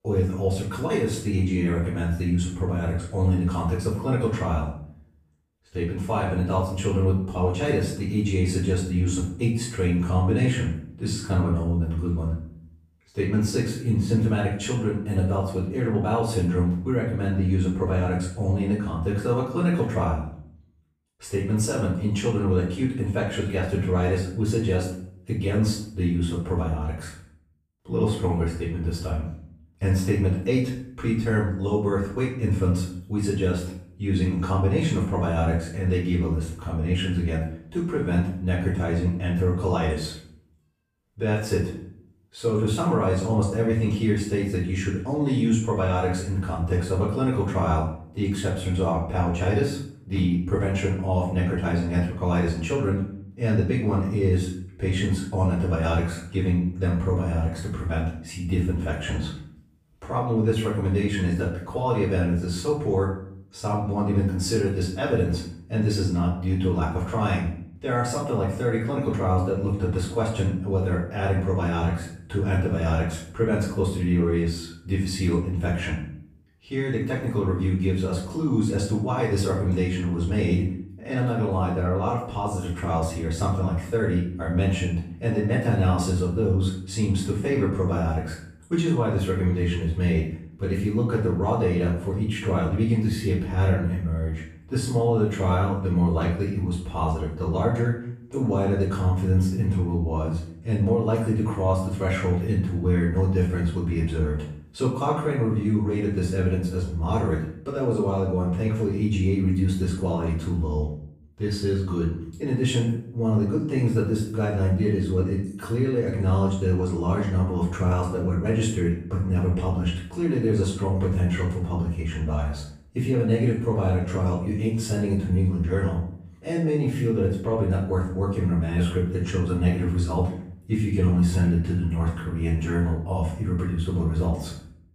with ulcer colitis, the AGA recommends the use of probiotics only in the context of clinical trial. Statement five: In adults and children with pouchitis, the AGA suggests the use of eight-strain combination. This is kind of an old and good one. Statement six: In symptomatic children and adults with irritable bowel syndrome, we recommend the use of probiotics only in the context of a clinical trial statement 7 in children with acute infectious gastroenteritis we suggest against the use of probiotics a little stronger statement this time and statement 8 preterm low birth weight infants we suggest using a combination of probiotics and they give a list of combinations again to prevent necrotizing enterocolitis that's it so to summarize almost everything here states that you should only use probiotics in context of a clinical trial the exceptions are pauchitis the prevention of necrotizing enterocolitis in children, and the big one is patients on antibiotics giving them probiotics to prevent C. diff infections. Problem with this recommendation is that the quality of evidence is so poor, some won't even consider this evidence, and this is not due to a lack of trying. There are something like 30 clinical trials that looked at this question whether adding probiotics to antibiotics prevents Clostridioides difficile infection. Here, the technical review gives us clues as to why this recommendation was made. And I'm not going to lie, there are a lot of positive trials here, something like 30 are mentioned. And the meta analysis of those seems to favor probiotics, which is why this recommendation is made. But if you look at the raw data for each trial, you begin to see a pattern emerge. The smaller the trial, the more likely it was positive. The larger, the wider the confidence interval was, and more likely to cross the threshold into where no difference would be observed. So, Cochrane Review rated this evidence as moderate, but that was a while ago, and thankfully, AGA reduced this quality to low. This is good. In addition, one of the good things that this guideline did is what it clearly acknowledged that it was a large number of trials that were registered but never published. Clearly, there's a strong potential for publication bias. If you have a negative probiotic trial, you ain't sending it to New England Journal, and many feel that it's probably not worth working on a manuscript that shows a negative result if you can only send it to the North Korean Journal of Irreproducible Results.